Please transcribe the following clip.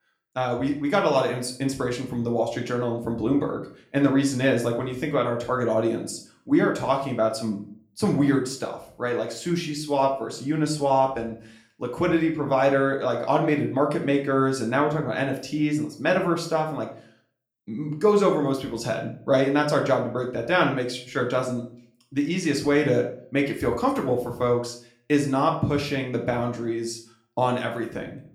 uh, we we got a lot of ins- inspiration from the Wall Street Journal and from Bloomberg. And the reason is, like, when you think about our target audience, we are talking about some some weird stuff, right? Like sushi swap versus Uniswap and liquidity provider, like automated market makers. And now we're talking about NFTs and this metaverse stuff, and like goes over most people's head, right? And that's our job to break that down and make sure it doesn't the easiest way to make it feel comfortable for folks is not pushing the boundaries on everything